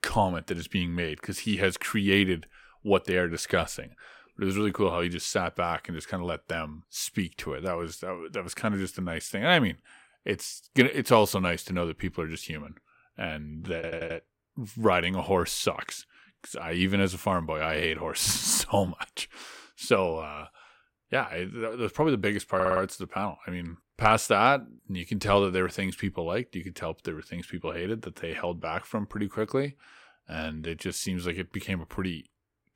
comment that is being made because he has created. What they are discussing, but it was really cool how he just sat back and just kind of let them speak to it. That was, that was that was kind of just a nice thing. I mean, it's it's also nice to know that people are just human and that riding a horse sucks. Because I, even as a farm boy, I hate horses so much. So uh yeah, I, that was probably the biggest parts of the panel. I mean, past that, you can tell that there were things people liked. You could tell that there were things people hated that they held back from pretty quickly, and it just seems like it became a pretty.